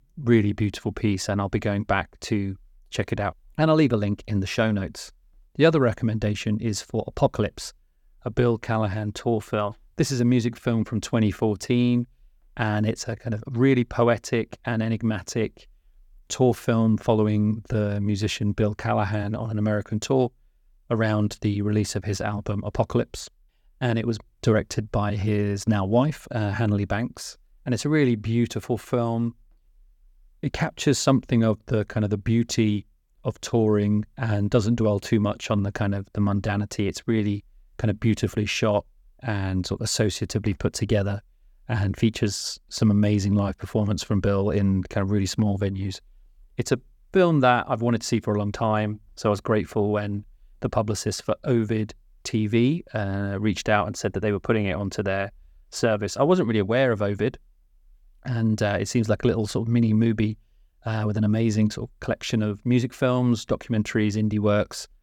really beautiful piece, and I'll be going back to check it out. And I'll leave a link in the show notes. The other recommendation is for Apocalypse, a Bill Callahan tour film. This is a music film from 2014, and it's a kind of really poetic and enigmatic tour film following the musician Bill Callahan on an American tour. Around the release of his album Apocalypse. And it was directed by his now wife, uh, Hanley Banks. And it's a really beautiful film. It captures something of the kind of the beauty of touring and doesn't dwell too much on the kind of the mundanity. It's really kind of beautifully shot and sort of associatively put together and features some amazing live performance from Bill in kind of really small venues. It's a film that I've wanted to see for a long time. So I was grateful when. The publicist for Ovid TV uh, reached out and said that they were putting it onto their service. I wasn't really aware of Ovid, and uh, it seems like a little sort of mini movie uh, with an amazing sort of collection of music films, documentaries, indie works,